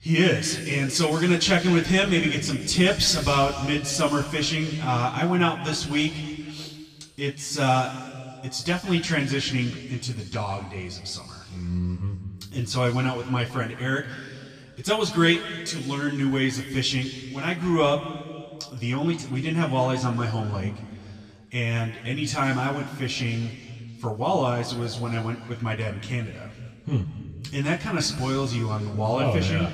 He is. and so we're going to check in with him, maybe get some tips about midsummer fishing. Uh, I went out this week. It's, uh, it's definitely transitioning into the dog days of summer. Mm-hmm. And so I went out with my friend Eric. It's always great to learn new ways of fishing. When I grew up, the only t- we didn't have walleyes on my home lake, and anytime I went fishing for walleyes was when I went with my dad in Canada. Hmm. And that kind of spoils you on the walleye oh, fishing. Yeah.